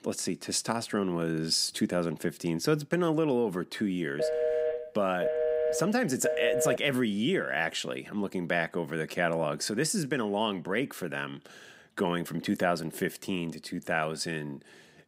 let's see. Testosterone was 2015. So it's been a little over 2 years but Sometimes it's it's like every year. Actually, I'm looking back over the catalog. So this has been a long break for them, going from 2015 to